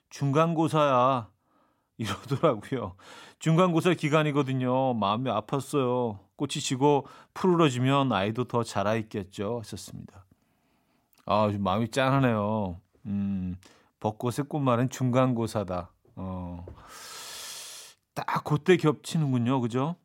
중간고사야 이러더라고요. 중간고사 기간이거든요. 마음이 아팠어요. 꽃이 지고 푸르러지면 아이도 더 자라 있겠죠 했었습니다. 아, 마음이 짠하네요. 음. 벚꽃의 꽃말은 중간고사다. 어. 딱 그때 겹치는군요,